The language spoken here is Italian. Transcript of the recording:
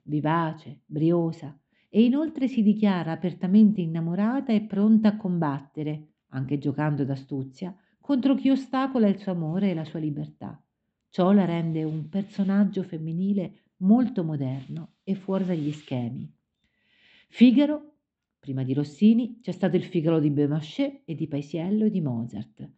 vivace, briosa, e inoltre si dichiara apertamente innamorata e pronta a combattere, anche giocando d'astuzia, contro chi ostacola il suo amore e la sua libertà. Ciò la rende un personaggio femminile molto moderno e fuori dagli schemi. Figaro. Prima di Rossini c'è stato il Figaro di Bemaché e di Paesiello e di Mozart.